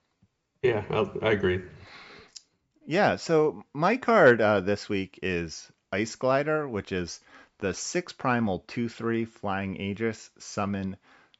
yeah well, i agree yeah, so my card uh, this week is Ice Glider, which is the six primal 2 3 Flying Aegis summon,